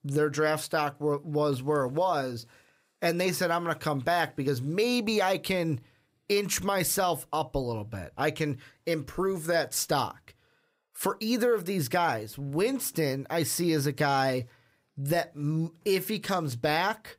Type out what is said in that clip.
their draft stock was where it was, and they said I'm going to come back because maybe I can inch myself up a little bit. I can improve that stock. For either of these guys, Winston, I see as a guy that, if he comes back,